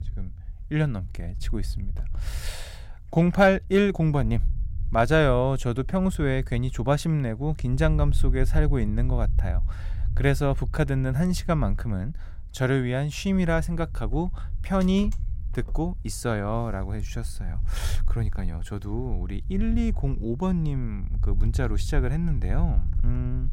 지금 1년 넘게 치고 있습니다. 0810번님, 맞아요. 저도 평소에 괜히 조바심 내고 긴장감 속에 살고 있는 것 같아요. 그래서 북화 듣는 한 시간만큼은 저를 위한 쉼이라 생각하고 편히 듣고 있어요. 라고 해주셨어요. 그러니까요. 저도 우리 1205번님 그 문자로 시작을 했는데요.